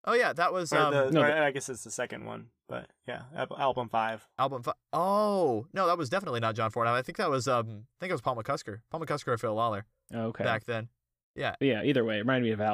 Oh, yeah. That was um, the, no, right, the, I guess it's the second one. But yeah, album five album. Five. Oh, no, that was definitely not John Fornoff. I think that was um. I think it was Paul McCusker, Paul McCusker or Phil Lawler okay. back then. Yeah. yeah, either way. It reminded me of